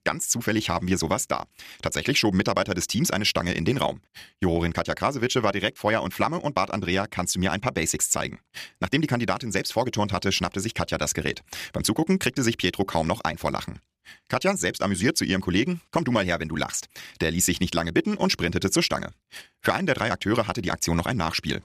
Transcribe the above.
ganz zufällig haben wir sowas da. Tatsächlich schoben Mitarbeiter des Teams eine Stange in den Raum. Jurorin Katja Krasewitsche war direkt Feuer und Flamme und bat Andrea, kannst du mir ein paar Basics zeigen? Nachdem die Kandidatin selbst vorgeturnt hatte, schnappte sich Katja das Gerät. Beim Zugucken kriegte sich Pietro kaum noch ein vor Lachen. Katja selbst amüsiert zu ihrem Kollegen, komm du mal her, wenn du lachst. Der ließ sich nicht lange bitten und sprintete zur Stange. Für einen der drei Akteure hatte die Aktion noch ein Nachspiel.